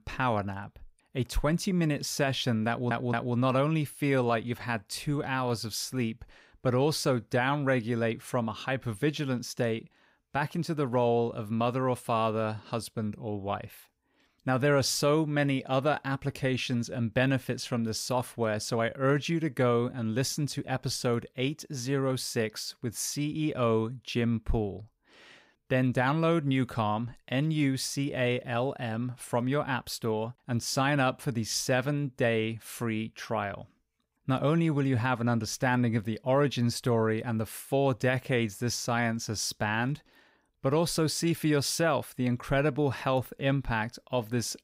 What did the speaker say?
Power Nap, a 20 minute session that will not only feel like you've had two hours of sleep, but also downregulate from a hypervigilant state back into the role of mother or father, husband or wife. Now, there are so many other applications and benefits from this software, so I urge you to go and listen to episode 806 with CEO Jim Poole. Then download Nucalm, N U C A L M, from your App Store and sign up for the seven day free trial. Not only will you have an understanding of the origin story and the four decades this science has spanned, but also see for yourself the incredible health impact of this